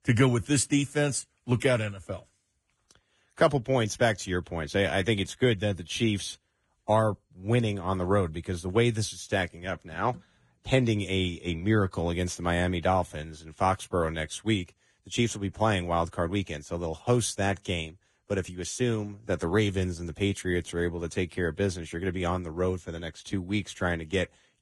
to go with this defense. Look out, NFL. A couple points back to your points. I, I think it's good that the Chiefs are winning on the road because the way this is stacking up now, pending a, a miracle against the Miami Dolphins in Foxboro next week. The Chiefs will be playing wild card weekend, so they'll host that game. But if you assume that the Ravens and the Patriots are able to take care of business, you're gonna be on the road for the next two weeks trying to get